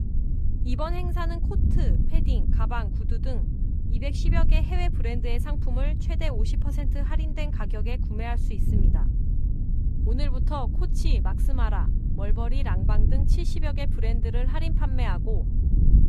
이번 행사는 코트, 패딩, 가방, 구두 등 210여 개 해외 브랜드의 상품을 최대 50% 할인된 가격에 구매할 수 있습니다. 오늘부터 코치, 막스마라, 멀버리, 랑방 등 70여 개 브랜드를 할인 판매하고,